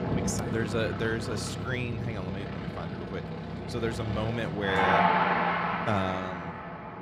i'm excited there's a there's a screen hang on let me let me find it real quick so there's a moment where um